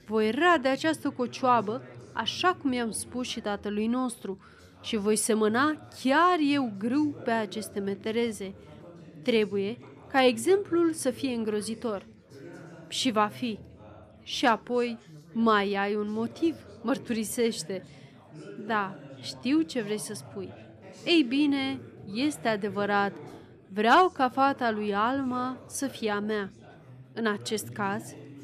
voi era de această cocioabă, așa cum i-am spus și tatălui nostru, și voi semna chiar eu grâu pe aceste metereze. Trebuie ca exemplul să fie îngrozitor. Și va fi. Și apoi mai ai un motiv, mărturisește. Da, știu ce vrei să spui. Ei bine, este adevărat. Vreau ca fata lui Alma să fie a mea. În acest caz,